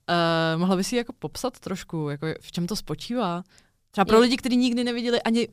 mohla bys si jako popsat trošku, jako v čem to spočívá? Třeba Je. pro lidi, kteří nikdy neviděli ani